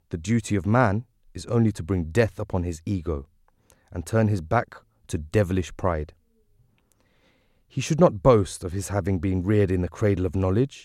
The duty of man is only to bring death upon his ego and turn his back to devilish pride. He should not boast of his having been reared in the cradle of knowledge,